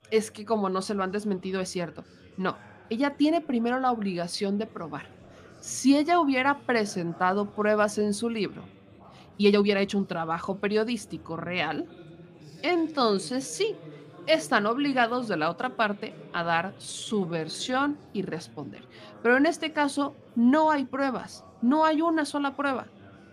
es que como no se lo han desmentido, es cierto. No, ella tiene primero la obligación de probar. Si ella hubiera presentado pruebas en su libro y ella hubiera hecho un trabajo periodístico real, entonces sí, están obligados de la otra parte a dar su versión y responder. Pero en este caso... No hay pruebas, no hay una sola prueba.